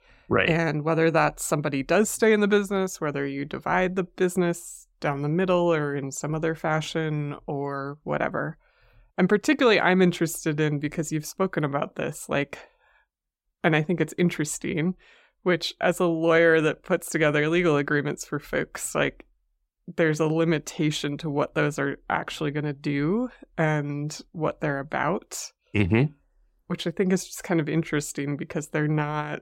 Right. And whether that somebody does stay in the business, whether you divide the business down the middle, or in some other fashion, or whatever and particularly i'm interested in because you've spoken about this like and i think it's interesting which as a lawyer that puts together legal agreements for folks like there's a limitation to what those are actually going to do and what they're about mm-hmm. which i think is just kind of interesting because they're not